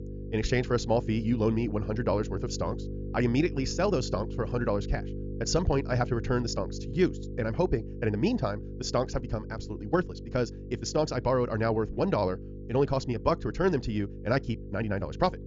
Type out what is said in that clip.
In exchange for a small fee, you loan me $100 worth of stonks. I immediately sell those stonks for $100 cash. At some point I have to return the stonks to you, and I'm hoping that in the meantime the stonks have become absolutely worthless because if the stonks I borrowed are now worth $1, it only costs me a buck to return them to you and I keep $99 profit.